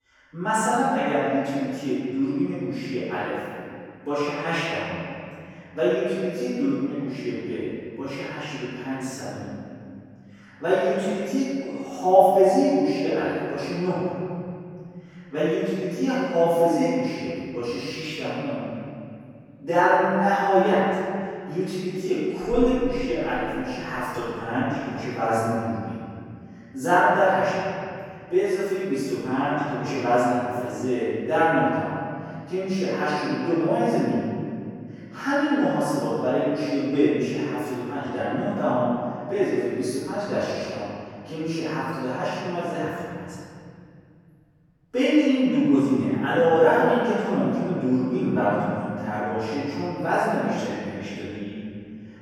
مثلا اگر یوتیلیتی دوربین گوشی الف باشه هشته و یوتیلیتی دوربین گوشی ب باشه هشت و و یوتیلیتی حافظه گوشی الف باشه 9 دهم و یوتیلیتی حافظه گوشی بی باشه 6 دهم در نهایت یوتیلیتی کل گوشی الف میشه 75 که باشه وزن دوربین ضرب در 8 دهم به اضافه 25 که باشه وزن حافظه در 9 دهم که میشه 82 مایز نیم همین محاسبات برای گوشی ب میشه 75 در 9 دهم به اضافه 25 در 6 دهم که میشه 78 مایز 75 دهم بین این دو گزینه علا رقم این که تو ممکنه دوربین برات مهم باشه چون وزن بیشتری بهش دادی